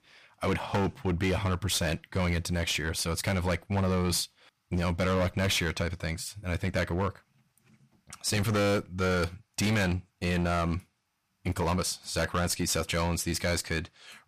I would hope would be a hundred percent going into next year. So it's kind of like one of those, you know, better luck next year type of things. And I think that could work. Same for the, the demon in, um, in Columbus, Zach Ransky, Seth Jones, these guys could